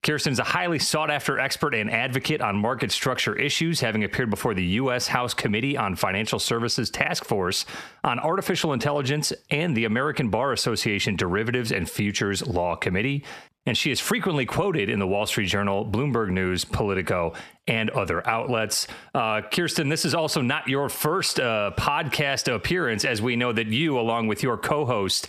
kirsten's a highly sought after expert and advocate on market structure issues having appeared before the u.s. house committee on financial services task force on artificial intelligence and the american bar association derivatives and futures law committee and she is frequently quoted in the wall street journal bloomberg news politico and other outlets. Uh, Kirsten, this is also not your first uh, podcast appearance, as we know that you, along with your co-host